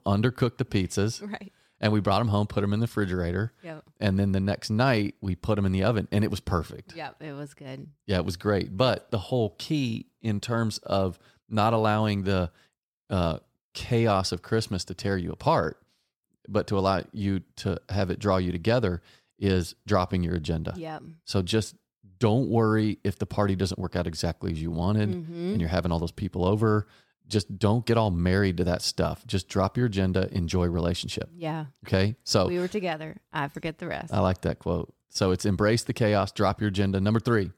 undercooked the pizzas. Right. And we brought them home, put them in the refrigerator. Yep. And then the next night, we put them in the oven, and it was perfect. Yep, it was good. Yeah, it was great. But the whole key in terms of not allowing the uh chaos of Christmas to tear you apart, but to allow you to have it draw you together is dropping your agenda. Yeah. So just don't worry if the party doesn't work out exactly as you wanted mm-hmm. and you're having all those people over. Just don't get all married to that stuff. Just drop your agenda, enjoy relationship. Yeah. Okay. So we were together. I forget the rest. I like that quote. So it's embrace the chaos, drop your agenda. Number three,